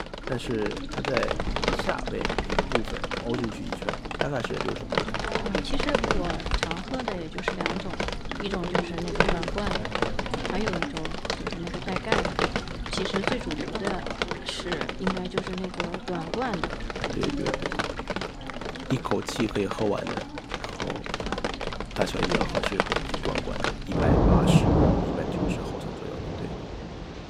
，但是它在下边一部分凹进去一圈，大概是这六种吧。嗯，其实我常喝的也就是两种，一种就是那个短罐的。还有一种就是那个带盖的，其实最主流的是应该就是那个短罐的。对对对，一口气可以喝完的，然后大小也比较合适的是短罐的，一百八十、一百九十毫升左右的，对。